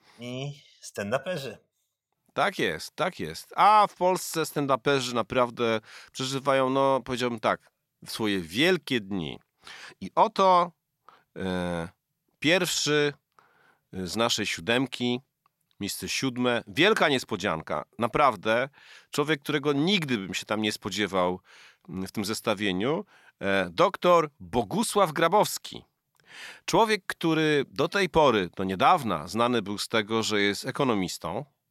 i standuperzy. Tak jest, tak jest. A w Polsce standuperzy naprawdę przeżywają no, powiedziałbym tak, swoje wielkie dni. I oto e, pierwszy z naszej siódemki, miejsce siódme. Wielka niespodzianka, naprawdę człowiek, którego nigdy bym się tam nie spodziewał w tym zestawieniu, e, dr Bogusław Grabowski. Człowiek, który do tej pory, do niedawna, znany był z tego, że jest ekonomistą,